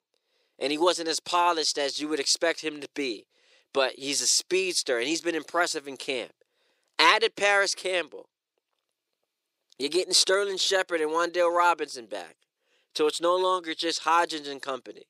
And he wasn't as polished as you would expect him to be. But he's a speedster and he's been impressive in camp. Added Paris Campbell. You're getting Sterling Shepard and Wondell Robinson back. So it's no longer just Hodgins and Company.